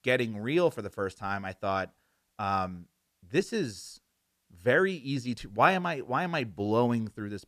getting real for the first time i thought um, this is very easy to why am i why am i blowing through this